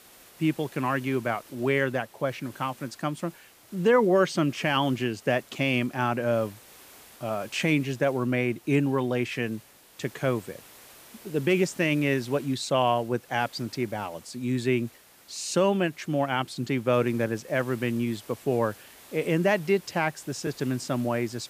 People can argue about where that question of confidence comes from. There were some challenges that came out of uh, changes that were made in relation to COVID. The biggest thing is what you saw with absentee ballots using. So much more absentee voting that has ever been used before, and that did tax the system in some ways,